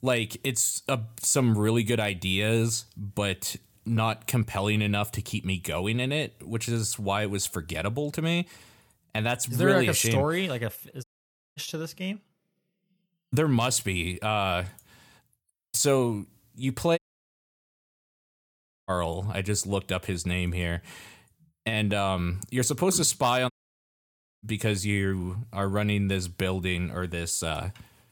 like it's a, some really good ideas but not compelling enough to keep me going in it which is why it was forgettable to me and that's is there really like a ashamed. story like a is finish to this game there must be uh so you play. Carl. I just looked up his name here, and um, you're supposed to spy on because you are running this building or this uh,